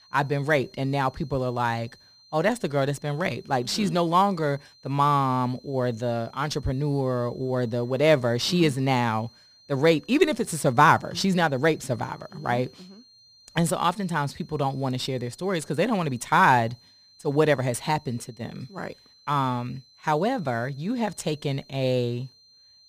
I've been raped, and now people are like, Oh, that's the girl that's been raped. Like, mm-hmm. she's no longer the mom or the entrepreneur or the whatever, she mm-hmm. is now the rape, even if it's a survivor. Mm-hmm. She's now the rape survivor, mm-hmm. right? Mm-hmm. And so, oftentimes, people don't want to share their stories because they don't want to be tied to whatever has happened to them, right? Um, however you have taken a